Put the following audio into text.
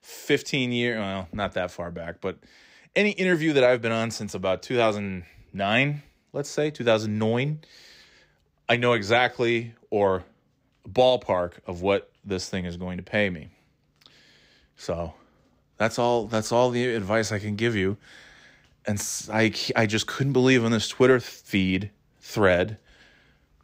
15 years well, not that far back, but any interview that I've been on since about 2009, let's say, 2009, I know exactly, or ballpark of what this thing is going to pay me. So that's all That's all the advice I can give you. And I, I just couldn't believe on this Twitter feed thread